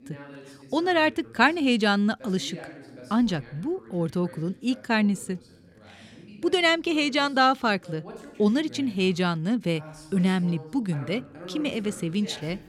Onlar artık karne heyecanına alışık. Ancak bu ortaokulun ilk karnesi. Bu dönemki heyecan daha farklı. Onlar için heyecanlı ve önemli bugün de kimi eve sevinçle,